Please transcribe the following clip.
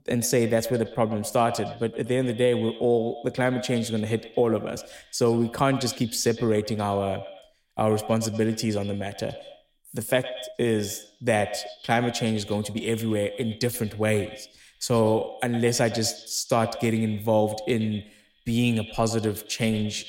and say that's where the problem started, but at the end of the day, we're all the climate change is gonna hit all of us. So we can't just keep separating our our responsibilities on the matter the fact is that climate change is going to be everywhere in different ways so unless i just start getting involved in being a positive change